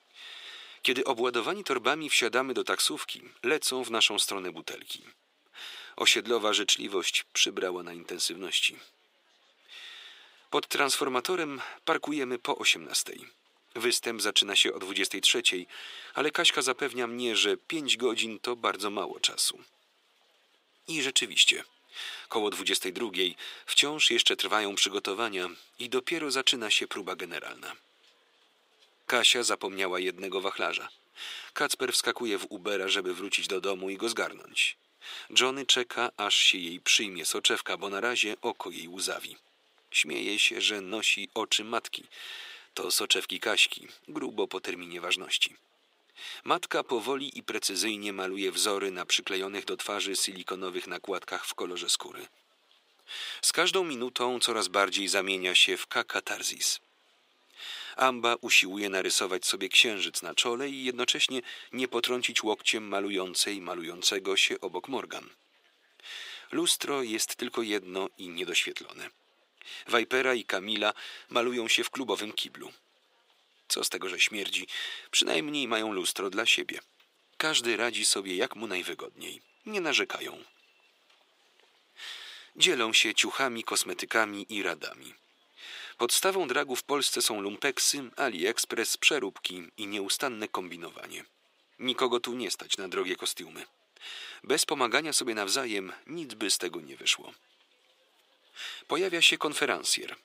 Kiedy obładowani torbami wsiadamy do taksówki, lecą w naszą stronę butelki. Osiedlowa życzliwość przybrała na intensywności. Pod transformatorem parkujemy po osiemnastej. Występ zaczyna się o dwudziestej trzeciej, ale Kaśka zapewnia mnie, że pięć godzin to bardzo mało czasu. I rzeczywiście. Koło dwudziestej drugiej wciąż jeszcze trwają przygotowania i dopiero zaczyna się próba generalna. Kasia zapomniała jednego wachlarza. Kacper wskakuje w Ubera, żeby wrócić do domu i go zgarnąć. Johnny czeka, aż się jej przyjmie soczewka, bo na razie oko jej łzawi. Śmieje się, że nosi oczy matki. To soczewki kaśki, grubo po terminie ważności. Matka powoli i precyzyjnie maluje wzory na przyklejonych do twarzy silikonowych nakładkach w kolorze skóry. Z każdą minutą coraz bardziej zamienia się w kakatarzis. Amba usiłuje narysować sobie księżyc na czole i jednocześnie nie potrącić łokciem malującej malującego się obok Morgan. Lustro jest tylko jedno i niedoświetlone. Wajpera i Kamila malują się w klubowym kiblu. Co z tego, że śmierdzi, przynajmniej mają lustro dla siebie. Każdy radzi sobie jak mu najwygodniej, nie narzekają. Dzielą się ciuchami, kosmetykami i radami. Podstawą dragu w Polsce są lumpeksy, aliekspres, przeróbki i nieustanne kombinowanie. Nikogo tu nie stać na drogie kostiumy. Bez pomagania sobie nawzajem, nic by z tego nie wyszło. Pojawia się konferansjer.